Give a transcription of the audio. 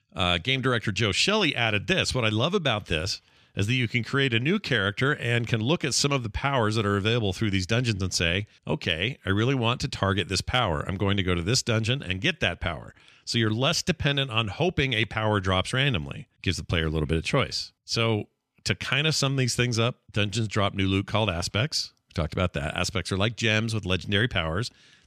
uh Game director Joe Shelley added this. What I love about this. Is that you can create a new character and can look at some of the powers that are available through these dungeons and say, okay, I really want to target this power. I'm going to go to this dungeon and get that power. So you're less dependent on hoping a power drops randomly. It gives the player a little bit of choice. So to kind of sum these things up, dungeons drop new loot called aspects. We talked about that. Aspects are like gems with legendary powers